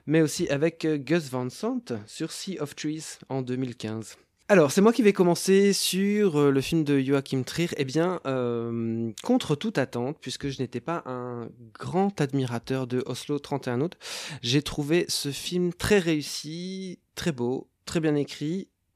mais aussi avec Gus Van Sant sur Sea of Trees en 2015. Alors, c'est moi qui vais commencer sur le film de Joachim Trier. Eh bien, euh, contre toute attente, puisque je n'étais pas un grand admirateur de Oslo 31 août, j'ai trouvé ce film très réussi, très beau, très bien écrit.